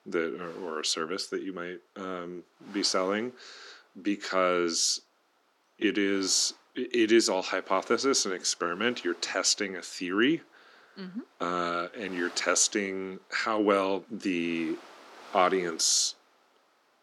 that or, or a service that you might um, be selling, because it is it is all hypothesis and experiment. You're testing a theory, mm-hmm. uh, and you're testing how well the audience